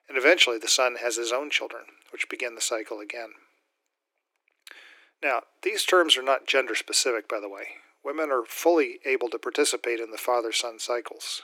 and eventually the son has his own children, which begin the cycle again. Now, these terms are not gender specific, by the way. Women are fully able to participate in the father son cycles,